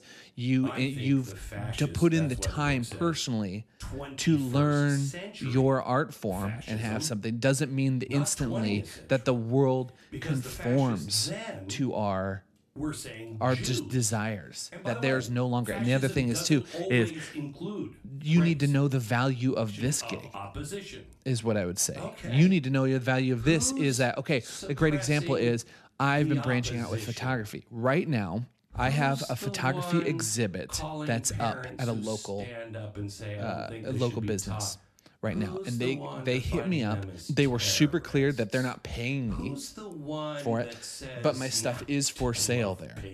you you've to put in the time personally to learn your art form and have something doesn't mean that instantly that the world conforms to our our just desires. That there's no longer. And the other thing is too is you need to know the value of this gig is what i would say. Yeah. You need to know your value of this is that okay, a great example is i've been branching out with photography. Right now, i have a photography exhibit that's up at a local uh a local business right now. And they they hit me up. They were super clear that they're not paying me for it, but my stuff is for sale there.